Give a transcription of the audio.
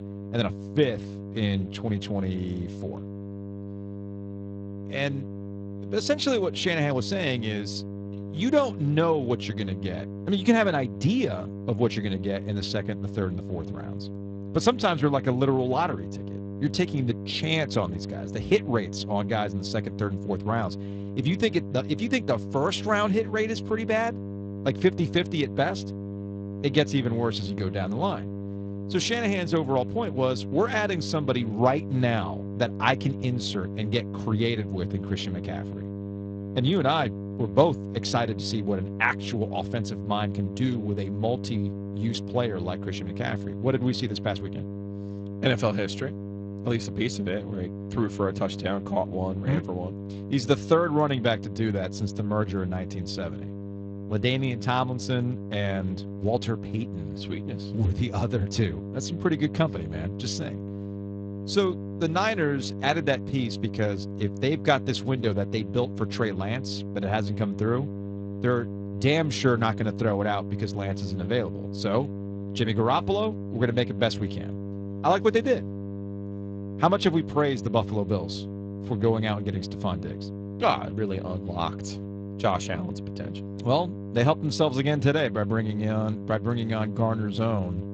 and then a fifth in 2024. And essentially, what Shanahan was saying is you don't know what you're going to get. I mean, you can have an idea of what you're going to get in the second, the third, and the fourth rounds. But sometimes you're like a literal lottery ticket. You're taking the chance on these guys, the hit rates on guys in the second, third, and fourth rounds. If you think, it, if you think the first round hit rate is pretty bad, like 50 50 at best, it gets even worse as you go down the line. So Shanahan's overall point was we're adding somebody right now that I can insert and get creative with in Christian McCaffrey. And you and I. We're both excited to see what an actual offensive mind can do with a multi-use player like Christian McCaffrey. What did we see this past weekend? NFL history. At least a piece of it where he threw for a touchdown, caught one, ran right. for one. He's the third running back to do that since the merger in 1970. LaDainian Tomlinson and Walter Payton, sweetness. Were the other two. That's some pretty good company, man. Just saying. So, the Niners added that piece because if they've got this window that they built for Trey Lance, but it hasn't come through, they're damn sure not going to throw it out because Lance isn't available. So, Jimmy Garoppolo, we're going to make it best we can. I like what they did. How much have we praised the Buffalo Bills for going out and getting Stephon Diggs? Ah, oh, it really unlocked Josh Allen's potential. Well, they helped themselves again today by bringing, on, by bringing on Garner's own